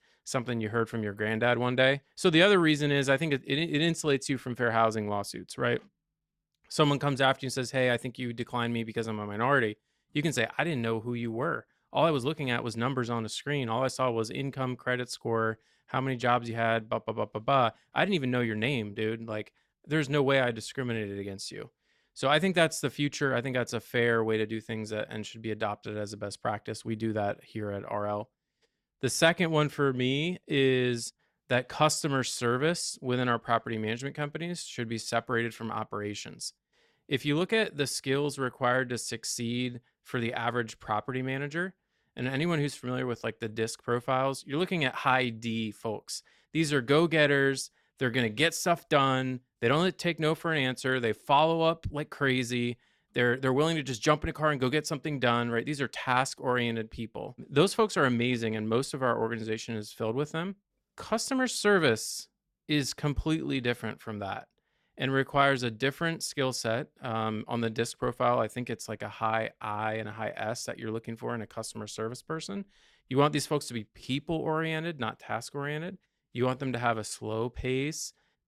something you heard from your granddad one day. So, the other reason is I think it, it, it insulates you from fair housing lawsuits, right? Someone comes after you and says, Hey, I think you declined me because I'm a minority. You can say, I didn't know who you were. All I was looking at was numbers on a screen. All I saw was income, credit score, how many jobs you had, blah, blah, blah, blah, blah. I didn't even know your name, dude. Like, there's no way I discriminated against you. So, I think that's the future. I think that's a fair way to do things that, and should be adopted as a best practice. We do that here at RL. The second one for me is that customer service within our property management companies should be separated from operations. If you look at the skills required to succeed for the average property manager, and anyone who's familiar with like the disk profiles, you're looking at high D folks. These are go getters, they're going to get stuff done. They don't take no for an answer. they follow up like crazy. they're they're willing to just jump in a car and go get something done, right? These are task oriented people. Those folks are amazing and most of our organization is filled with them. Customer service is completely different from that and requires a different skill set um, on the disk profile. I think it's like a high I and a high s that you're looking for in a customer service person. You want these folks to be people oriented, not task oriented. You want them to have a slow pace